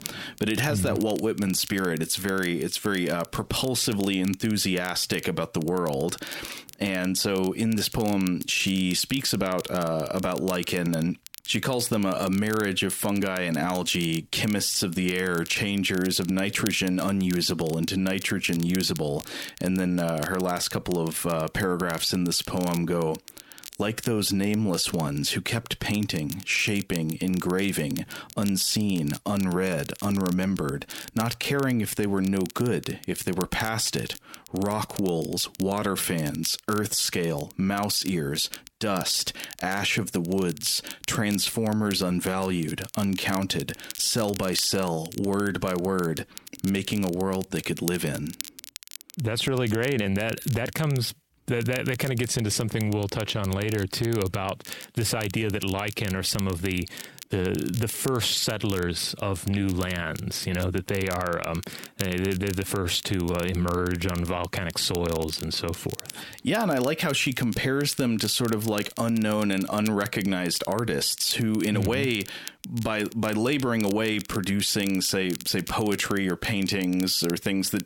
but it has mm-hmm. that walt whitman spirit it's very it's very uh, propulsively enthusiastic about the world and so in this poem she speaks about uh, about lichen and she calls them a marriage of fungi and algae, chemists of the air, changers of nitrogen unusable into nitrogen usable. And then uh, her last couple of uh, paragraphs in this poem go like those nameless ones who kept painting, shaping, engraving, unseen, unread, unremembered, not caring if they were no good, if they were past it. Rock wools, water fans, earth scale, mouse ears dust, ash of the woods, transformers unvalued, uncounted, cell by cell, word by word, making a world they could live in. That's really great and that that comes that that, that kind of gets into something we'll touch on later too about this idea that lichen or some of the the first settlers of new lands you know that they are um, they're the first to emerge on volcanic soils and so forth, yeah, and I like how she compares them to sort of like unknown and unrecognized artists who in mm-hmm. a way by by laboring away producing say say poetry or paintings or things that